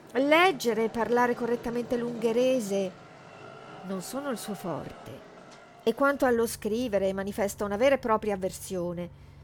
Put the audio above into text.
leggere e parlare correttamente l'ungherese non sono il suo forte. E quanto allo scrivere manifesta una vera e propria avversione.